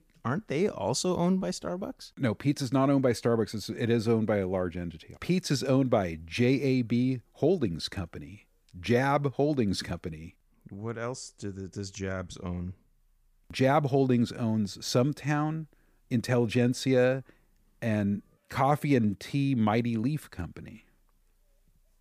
aren't they also owned by Starbucks? No, Pete's is not owned by Starbucks. It's, it is owned by a large entity. Pete's is owned by J.A.B. Holdings Company, Jab Holdings Company. What else do the, does Jab's own? Jab Holdings owns Sumtown, Intelligentsia and Coffee and Tea Mighty Leaf Company.